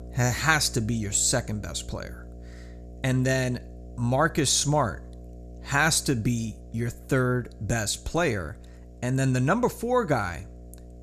has to be your second best player and then marcus smart has to be your third best player and then the number four guy